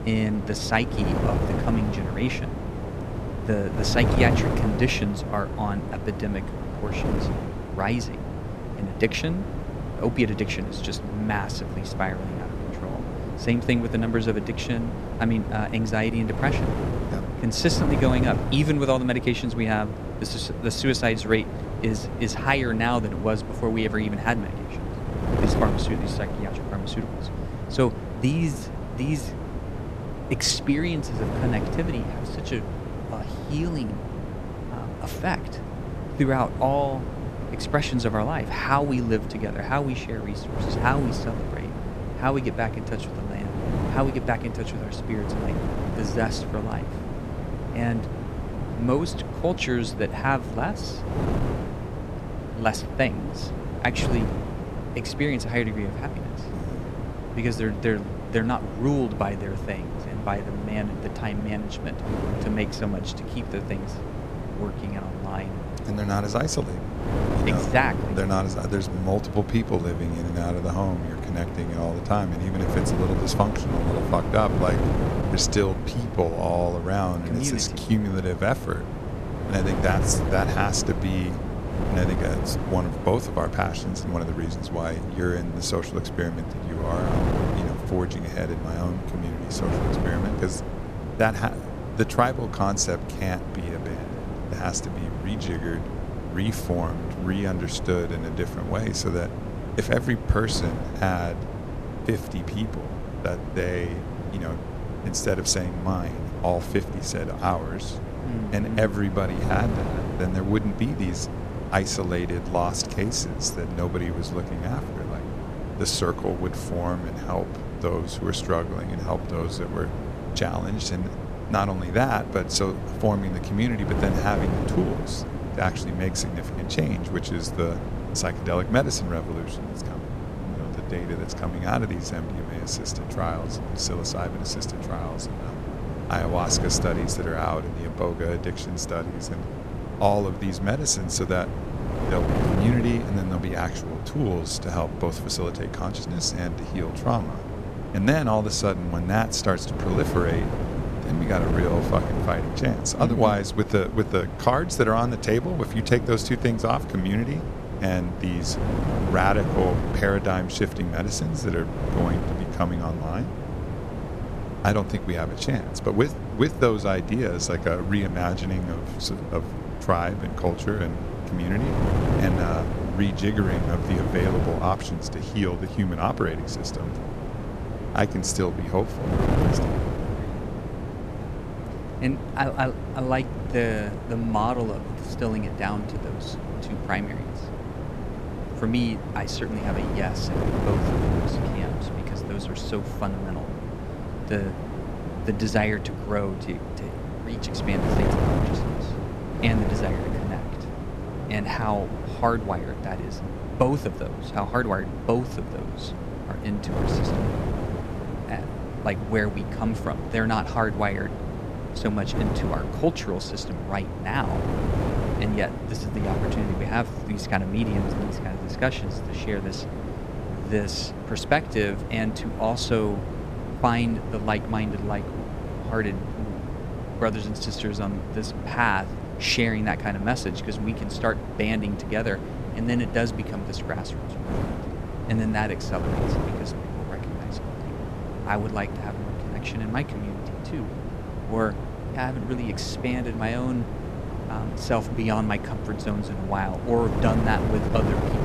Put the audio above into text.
in the psyche of the coming generation. the The psychiatric conditions are on epidemic proportions. Rising in addiction, opiate addiction is just massively spiraling out of control. Same thing with the numbers of addiction. I mean, uh, anxiety and depression, yeah. consistently going up. Even with all the medications we have, the, su- the suicides rate is is higher now than it was before we ever even had medications. These, pharmace- these psychiatric pharmaceuticals. So these these experiences of connectivity have such a a healing um, effect throughout all expressions of our life, how we live together, how we share resources, how we celebrate, how we get back in touch with the land, how we get back in touch with our spirits and like the zest for life. And most cultures that have less less things actually experience a higher degree of happiness mm-hmm. because they' they're, they're not ruled by their things and by the man the time management to make so much to keep their things working and online and, and they're not as isolated. Or, you know, exactly they're not as there's multiple people living in and out of the home you're connecting all the time and even if it's a little dysfunctional and a little fucked up like there's still people all around and community. it's this cumulative effort and I think that's that has to be and I think that's one of both of our passions and one of the reasons why you're in the social experiment that you are. I'm you know forging ahead in my own community social experiment because that ha- the tribal concept can't be abandoned. It has to be rejiggered. Reformed, re understood in a different way. So that if every person had 50 people that they, you know, instead of saying mine, all 50 said ours, Mm -hmm. and everybody had that, then there wouldn't be these isolated lost cases that nobody was looking after. Like the circle would form and help those who were struggling and help those that were challenged. And not only that, but so forming the community, but then having the tools. To actually make significant change, which is the psychedelic medicine revolution that's coming. You know, the data that's coming out of these MDMA assisted trials and these psilocybin assisted trials and the ayahuasca studies that are out and the aboga addiction studies and all of these medicines, so that there'll be community and then there'll be actual tools to help both facilitate consciousness and to heal trauma. And then all of a sudden, when that starts to proliferate, then we got a real fucking fighting chance. Otherwise, mm-hmm. with, the, with the cards that are on the table, if you take those two things off, community and these radical paradigm-shifting medicines that are going to be coming online, I don't think we have a chance. But with, with those ideas, like a reimagining of, of tribe and culture and community and a rejiggering of the available options to heal the human operating system, I can still be hopeful and optimistic. Agreed. Yeah, and I, I, I like the the model of distilling it down to those two primaries. Um, for me, I certainly have a yes in both of those camps because those are so fundamental: the the desire to grow to to reach expanded states of consciousness, and the desire to connect, and how hardwired that is in both of those. How hardwired both of those are into our system. Uh, like where we come from, they're not hardwired so much into our cultural system right now, and yet this is the opportunity we have: these kind of mediums and these kind of discussions to share this this perspective and to also find the like-minded, like-hearted brothers and sisters on this path, sharing that kind of message. Because we can start banding together, and then it does become this grassroots movement, and then that accelerates it because people recognize, oh, like. I would like to have more connection in my community too, or yeah, I haven't really expanded my own um, self beyond my comfort zones in a while, or have done that with other